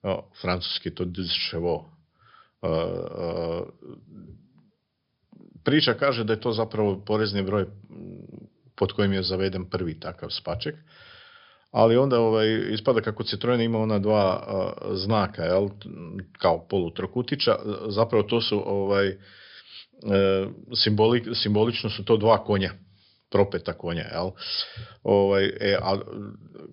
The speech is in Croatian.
francuski to Uh, uh, priča kaže da je to zapravo porezni broj pod kojim je zaveden prvi takav spaček ali onda ovaj ispada kako citrovini ima ona dva uh, znaka jel kao polutrokutića zapravo to su ovaj, e, simboli, simbolično su to dva konja propeta konja jel Ovo, e a